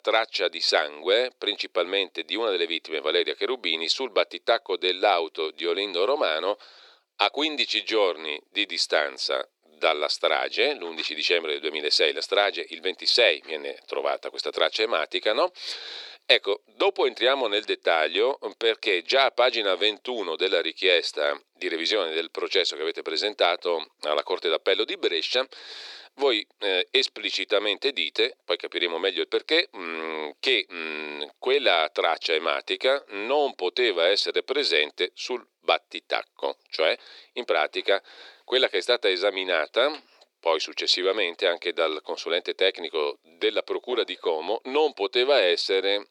traccia di sangue, principalmente di una delle vittime, Valeria Cherubini, sul battitacco dell'auto di Olindo Romano, a 15 giorni di distanza dalla strage, l'11 dicembre del 2006 la strage, il 26 viene trovata questa traccia ematica. No? Ecco, dopo entriamo nel dettaglio perché già a pagina 21 della richiesta di revisione del processo che avete presentato alla Corte d'Appello di Brescia, voi eh, esplicitamente dite, poi capiremo meglio il perché, mh, che mh, quella traccia ematica non poteva essere presente sul battitacco, cioè in pratica quella che è stata esaminata poi successivamente anche dal consulente tecnico della Procura di Como non poteva essere